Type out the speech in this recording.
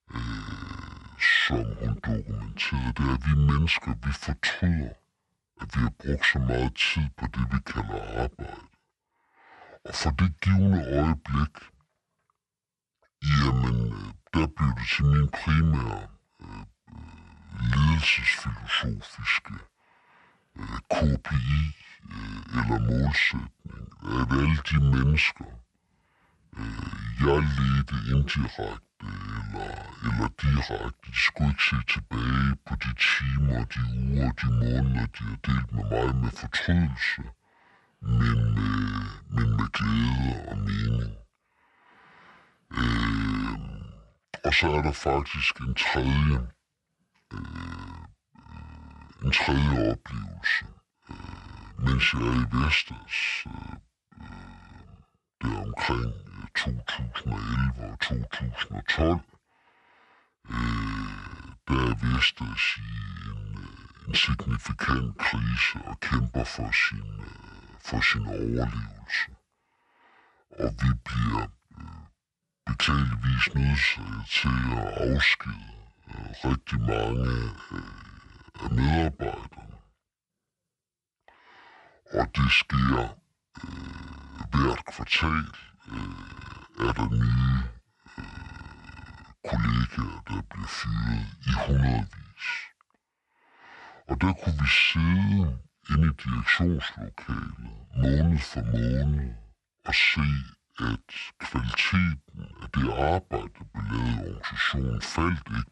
øh, som hun dokumenterede. Det er, at vi mennesker, vi fortryder, at vi har brugt så meget tid på det, vi kalder arbejde. Og for det givende øjeblik, jamen, der blev det til min primære øh, ledelsesfilosofiske øh, KPI øh, eller målsætning, at alle de mennesker, øh, jeg ledte indirekte eller eller direkte, de skulle ikke se tilbage på de timer, de uger og de måneder, de har delt med mig med fortrydelse, men med, men med glæde og mening. Øh, og så er der faktisk en tredje, øh, øh, en tredje oplevelse, øh, mens jeg er i Vestas, øh, der omkring 2011 og 2012, øh, der er Vestas i en, en signifikant krise og kæmper for sin, for sin overlevelse, og vi bliver øh, beklageligvis nødt til at afskede øh, rigtig mange af, af medarbejderne, og det sker øh, hvert kvartal, øh, er der nye øh, kollegaer, der bliver fyret i hundredvis. Og der kunne vi sidde ind i direktionslokalet måned for måned og se, at kvaliteten af det arbejde, der blev lavet i organisationen, faldt